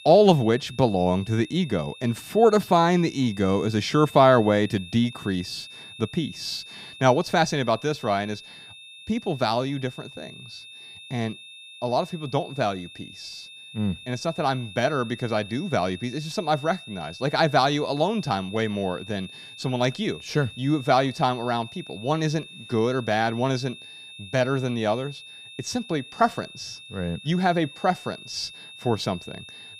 all of which belong to the ego. And fortifying the ego is a surefire way to decrease the peace. Now what's fascinating about this, Ryan, is people value different things and a lot of people don't value peace mm. and it's not that i'm better because i do value peace it's just something i've recognized like i value alone time way more than someone like you sure you value time around people one isn't good or bad one isn't better than the others it's simply preference right. you have a preference for something